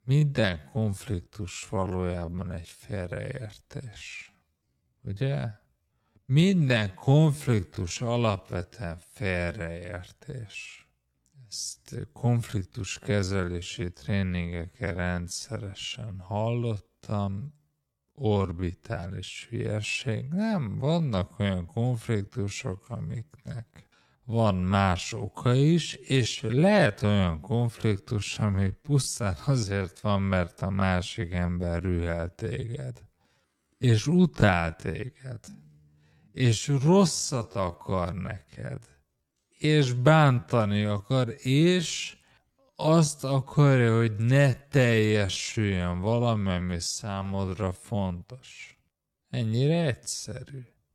minden konfliktus valójában egy félreértés. Ugye? Minden konfliktus alapvetően félreértés. Ezt konfliktus kezelési tréningeken rendszeresen hallottam, orbitális hülyeség. Nem, vannak olyan konfliktusok, amiknek van más oka is, és lehet olyan konfliktus, ami pusztán azért van, mert a másik ember téged. És utált téged és rosszat akar neked, és bántani akar, és azt akarja, hogy ne teljesüljön valami, ami számodra fontos. Ennyire egyszerű.